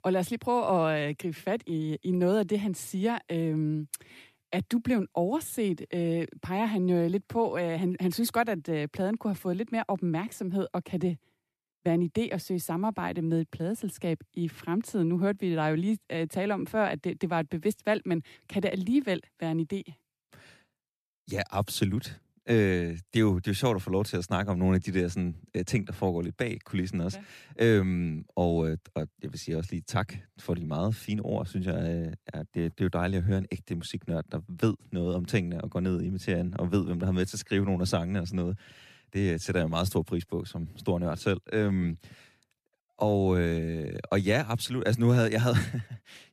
Og lad os lige prøve at øh, gribe fat i, i noget af det, han siger. Øh, at du blev en overset, øh, peger han jo lidt på. Øh, han, han synes godt, at øh, pladen kunne have fået lidt mere opmærksomhed, og kan det være en idé at søge samarbejde med et pladeselskab i fremtiden? Nu hørte vi dig jo lige øh, tale om før, at det, det var et bevidst valg, men kan det alligevel være en idé? Ja, absolut. Øh, det er jo det er jo sjovt at få lov til at snakke om nogle af de der sådan ting der foregår lidt bag kulissen også. Okay. Øhm, og og jeg vil sige også lige tak for de meget fine ord. Synes jeg det, det er jo dejligt at høre en ægte musiknørd der ved noget om tingene og går ned i intervien og ved hvem der har med til at skrive nogle af sangene og sådan noget. Det sætter jeg en meget stor pris på som stor nørd selv. Øhm, og øh, og ja, absolut. Altså nu havde jeg havde